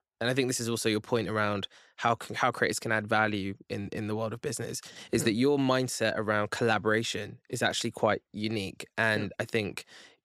and I think this is also your point around how, how creators can add value in, in the world of business, is mm-hmm. that your mindset around collaboration is actually quite unique. And yeah. I think.